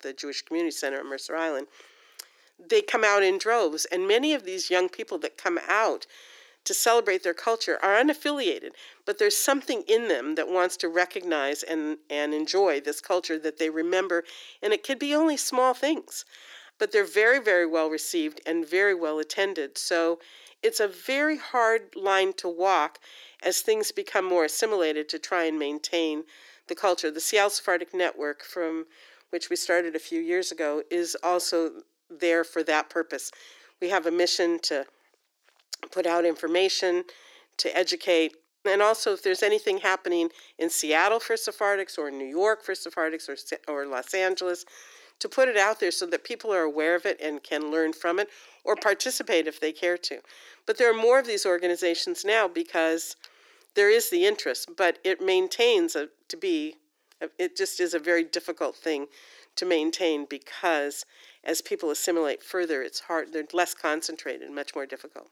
the jewish community center on mercer island they come out in droves and many of these young people that come out to celebrate their culture are unaffiliated, but there's something in them that wants to recognize and, and enjoy this culture that they remember, and it could be only small things, but they're very, very well received and very well attended. So it's a very hard line to walk as things become more assimilated to try and maintain the culture. The Seattle Sephardic Network, from which we started a few years ago, is also there for that purpose. We have a mission to Put out information to educate. And also, if there's anything happening in Seattle for Sephardics or New York for Sephardics or, or Los Angeles, to put it out there so that people are aware of it and can learn from it or participate if they care to. But there are more of these organizations now because there is the interest, but it maintains a, to be, a, it just is a very difficult thing to maintain because as people assimilate further, it's hard, they're less concentrated, much more difficult.